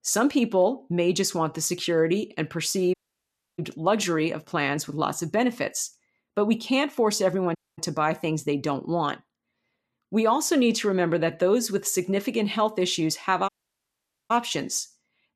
Some people may just want the security and perceived luxury of plans with lots of benefits, but we can't force everyone to buy things they don't want. We also need to remember that those with significant health issues have options.